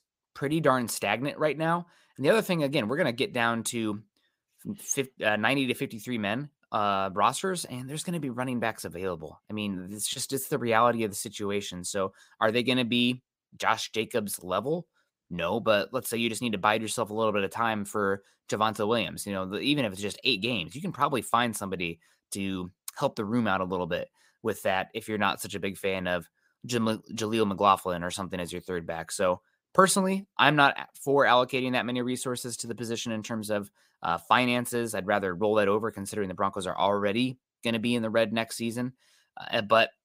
pretty darn stagnant right now and the other thing again we're going to get down to 50, uh, 90 to 53 men uh rosters and there's going to be running backs available i mean it's just it's the reality of the situation so are they going to be josh jacobs level no but let's say you just need to bide yourself a little bit of time for javonta williams you know even if it's just eight games you can probably find somebody to help the room out a little bit with that, if you're not such a big fan of Jim, Jaleel McLaughlin or something as your third back, so personally, I'm not for allocating that many resources to the position in terms of uh, finances. I'd rather roll that over, considering the Broncos are already going to be in the red next season. Uh, but